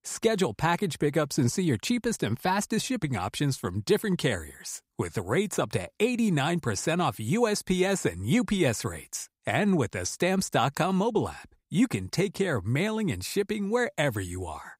Schedule package pickups and see your cheapest and fastest shipping options from different carriers. With rates up to 89% off USPS and UPS rates. And with the Stamps.com mobile app, you can take care of mailing and shipping wherever you are.